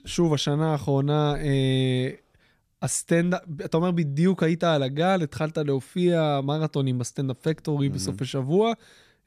שוב, השנה האחרונה, אה, הסטנדאפ, אתה אומר בדיוק היית על הגל, התחלת להופיע מרתונים בסטנדאפ פקטורי mm-hmm. בסוף השבוע.